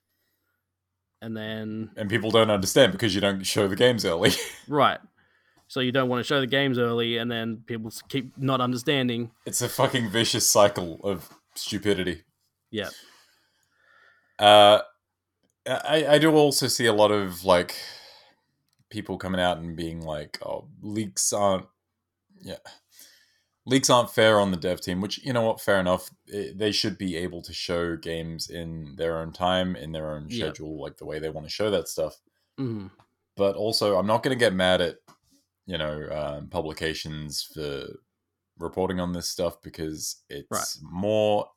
and then and people don't understand because you don't show the games early, right. So you don't want to show the games early, and then people keep not understanding. It's a fucking vicious cycle of stupidity. Yeah. Uh, I I do also see a lot of like people coming out and being like, "Oh, leaks aren't yeah, leaks aren't fair on the dev team." Which you know what? Fair enough. It, they should be able to show games in their own time, in their own yeah. schedule, like the way they want to show that stuff. Mm-hmm. But also, I'm not going to get mad at. You know, uh, publications for reporting on this stuff because it's right.